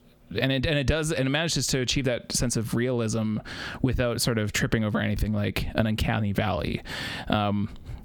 and it and it does and it manages to achieve that sense of realism without sort of tripping over anything like an Uncanny Valley. Um,